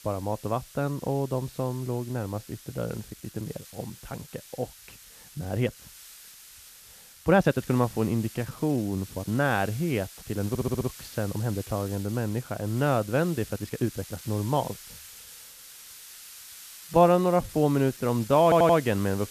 bara mat och vatten och de som låg närmast ytterdörren fick lite mer omtanke och närhet På det här sättet kunde man få en indikation på att närhet till en vuxen omhändertagande människa är nödvändig för att vi ska utvecklas normalt Bara några få minuter om dagen med en